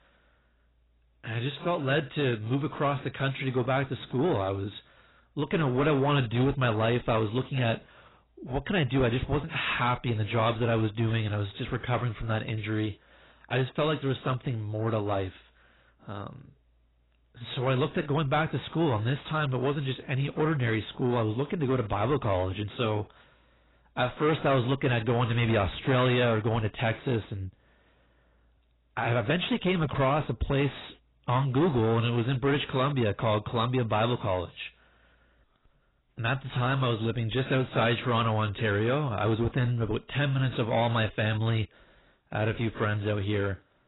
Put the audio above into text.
i just felt led to move across the country to go back to school i was looking at what i want to do with my life i was looking at what can i do i just wasn't happy in the jobs that i was doing and i was just recovering from that injury i just felt like there was something more to life um, so i looked at going back to school and this time it wasn't just any ordinary school i was looking to go to bible college and so at first i was looking at going to maybe australia or going to texas and i eventually came across a place on Google and it was in British Columbia called Columbia Bible College. And at the time I was living just outside Toronto, Ontario. I was within about ten minutes of all my family. I had a few friends out here.